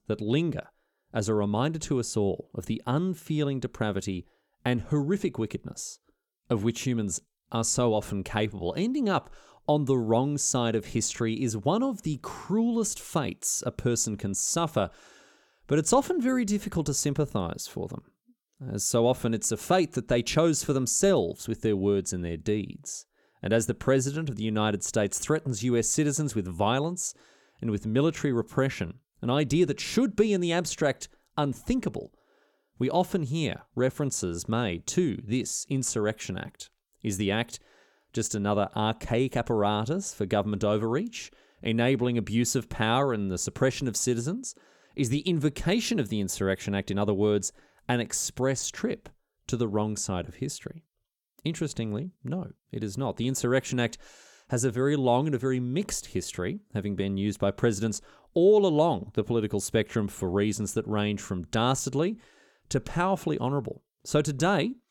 that linger as a reminder to us all of the unfeeling depravity and horrific wickedness of which humans are so often capable. Ending up on the wrong side of history is one of the cruelest fates a person can suffer. But it's often very difficult to sympathize for them. As so often it's a fate that they chose for themselves with their words and their deeds. And as the president of the United States threatens US citizens with violence and with military repression, an idea that should be in the abstract unthinkable we often hear references made to this Insurrection Act. Is the Act just another archaic apparatus for government overreach, enabling abuse of power and the suppression of citizens? Is the invocation of the Insurrection Act, in other words, an express trip to the wrong side of history? Interestingly, no, it is not. The Insurrection Act has a very long and a very mixed history, having been used by presidents all along the political spectrum for reasons that range from dastardly. To powerfully honorable. So, today